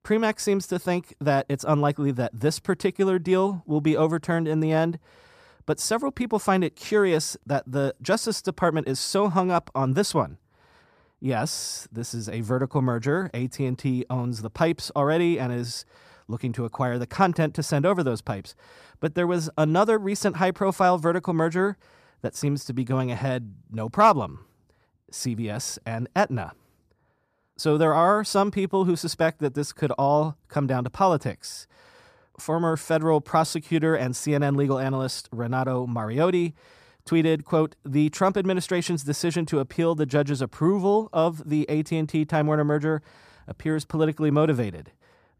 Premack seems to think that it's unlikely that this particular deal will be overturned in the end, but several people find it curious that the justice department is so hung up on this one. Yes, this is a vertical merger. AT&T owns the pipes already and is Looking to acquire the content to send over those pipes, but there was another recent high-profile vertical merger that seems to be going ahead no problem, CBS and Etna. So there are some people who suspect that this could all come down to politics. Former federal prosecutor and CNN legal analyst Renato Mariotti tweeted, "Quote the Trump administration's decision to appeal the judge's approval of the AT&T Time Warner merger appears politically motivated."